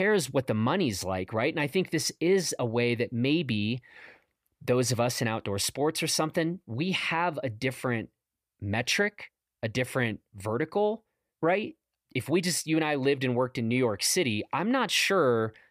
what the money's like, right? And I think this is a way that maybe. Those of us in outdoor sports or something, we have a different metric, a different vertical, right? If we just, you and I lived and worked in New York City, I'm not sure